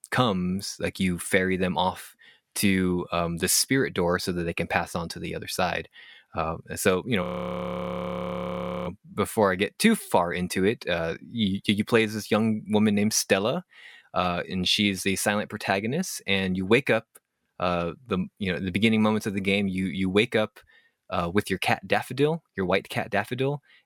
comes, like you ferry them off to um, the spirit door so that they can pass on to the other side. Uh, so you know before I get too far into it uh you you play as this young woman named Stella uh and she's the silent protagonist and you wake up uh the you know the beginning moments of the game you you wake up uh with your cat Daffodil your white cat Daffodil